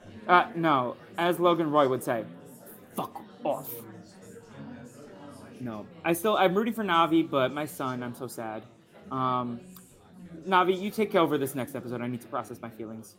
Uh, no, as Logan Roy would say, fuck off. No, I still I'm rooting for Navi, but my son, I'm so sad. Um, Navi, you take over this next episode. I need to process my feelings.